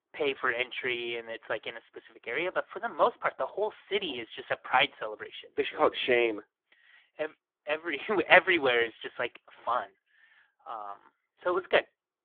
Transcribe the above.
pay for entry and it's like in a specific area, but for the most part, the whole city is just a pride celebration. They should call it shame. Every, every, everywhere is just like fun. Um, so it was good.